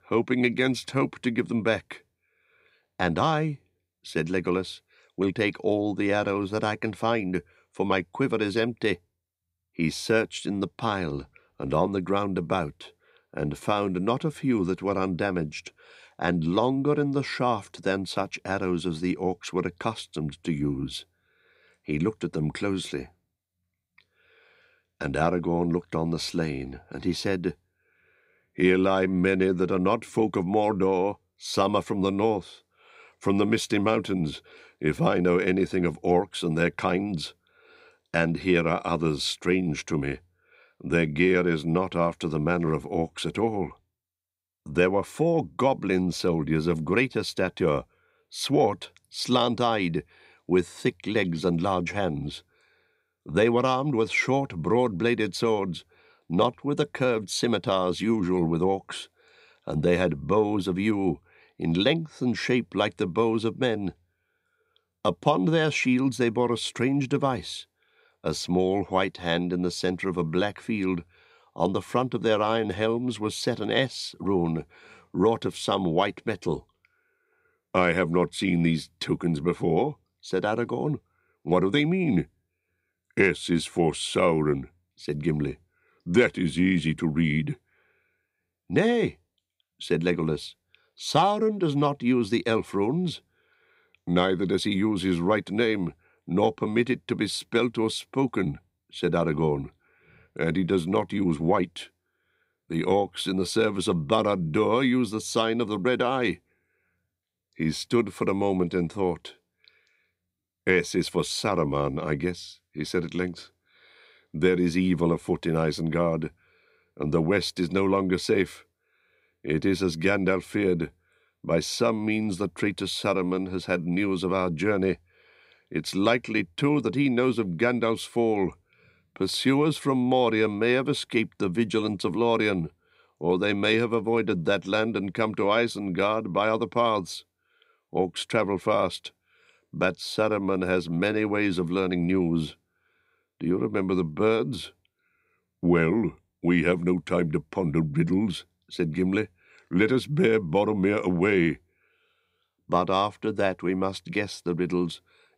hoping against hope to give them back. And I, said Legolas, will take all the arrows that I can find, for my quiver is empty. He searched in the pile and on the ground about, and found not a few that were undamaged, and longer in the shaft than such arrows as the orcs were accustomed to use. He looked at them closely. And Aragorn looked on the slain, and he said, Here lie many that are not folk of Mordor, some are from the north, from the Misty Mountains, if I know anything of orcs and their kinds. And here are others strange to me. Their gear is not after the manner of orcs at all. There were four goblin soldiers of greater stature, swart, slant eyed, with thick legs and large hands. They were armed with short, broad bladed swords, not with the curved scimitars usual with orcs, and they had bows of yew, in length and shape like the bows of men. Upon their shields they bore a strange device. A small white hand in the centre of a black field. On the front of their iron helms was set an S rune, wrought of some white metal. I have not seen these tokens before, said Aragorn. What do they mean? S is for Sauron, said Gimli. That is easy to read. Nay, said Legolas, Sauron does not use the elf runes. Neither does he use his right name. Nor permit it to be spelt or spoken," said Aragorn, "and he does not use white. The orcs in the service of Barad-dur use the sign of the red eye. He stood for a moment in thought. S is for Saruman, I guess," he said at length. "There is evil afoot in Isengard, and the West is no longer safe. It is as Gandalf feared. By some means, the traitor Saruman has had news of our journey." It's likely, too, that he knows of Gandalf's fall. Pursuers from Moria may have escaped the vigilance of Lorien, or they may have avoided that land and come to Isengard by other paths. Orcs travel fast, but Saruman has many ways of learning news. Do you remember the birds? Well, we have no time to ponder riddles, said Gimli. Let us bear Boromir away. But after that we must guess the riddles.